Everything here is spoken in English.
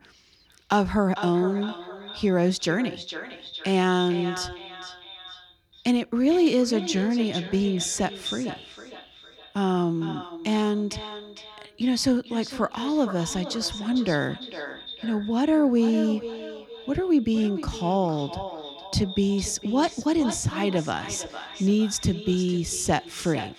of her own hero's journey and and it really is a journey of being set free um and you know so like for all of us i just wonder you know what are we what are we being called to be what what inside of us needs to be set free